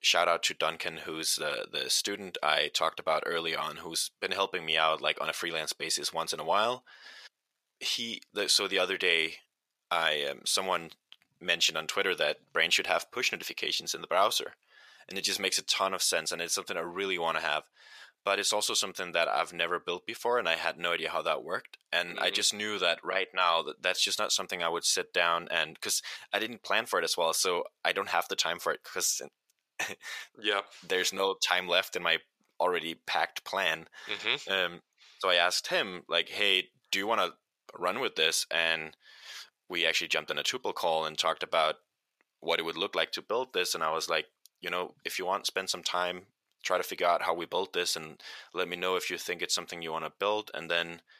shout out to Duncan who's the the student I talked about early on who's been helping me out like on a freelance basis once in a while. He the, so the other day I um, someone mentioned on Twitter that brain should have push notifications in the browser and it just makes a ton of sense and it's something I really want to have. But it's also something that I've never built before, and I had no idea how that worked. And mm-hmm. I just knew that right now, that that's just not something I would sit down and because I didn't plan for it as well, so I don't have the time for it. Because yeah, there's no time left in my already packed plan. Mm-hmm. Um, so I asked him, like, "Hey, do you want to run with this?" And we actually jumped in a tuple call and talked about what it would look like to build this. And I was like, you know, if you want, spend some time try to figure out how we built this and let me know if you think it's something you want to build and then